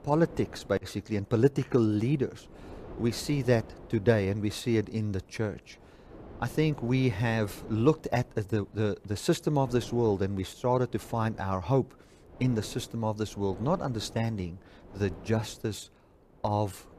politics basically and political leaders, we see that today and we see it in the church. I think we have looked at the, the, the system of this world, and we started to find our hope in the system of this world, not understanding the justice of